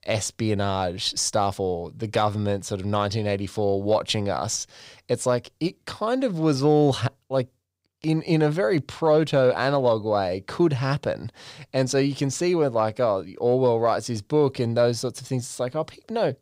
uh, espionage stuff, or the government sort of nineteen eighty four watching us, it's like it kind of was all ha- like in in a very proto analog way could happen, and so you can see with like oh Orwell writes his book and those sorts of things. It's like oh pe- no,